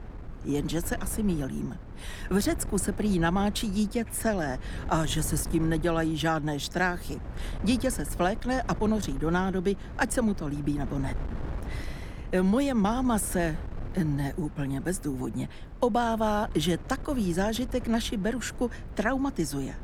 jenže se asi mýlím. V Řecku se prý namáčí dítě celé a že se s tím nedělají žádné štráchy. Dítě se svlékne a ponoří do nádoby, ať se mu to líbí nebo ne. Moje máma se, neúplně bezdůvodně, obává, že takový zážitek naši berušku traumatizuje.